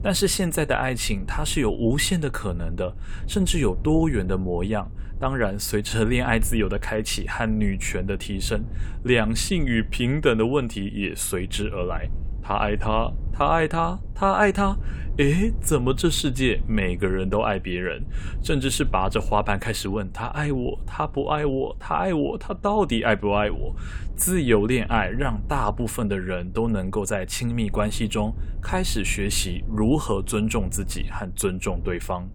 但是现在的爱情，它是有无限的可能的，甚至有多元的模样。当然，随着恋爱自由的开启和女权的提升，两性与平等的问题也随之而来。他爱他。他爱他，他爱他。哎，怎么这世界每个人都爱别人，甚至是拔着花瓣开始问他爱我，他不爱我，他爱我，他,我他到底爱不爱我？自由恋爱让大部分的人都能够在亲密关系中开始学习如何尊重自己和尊重对方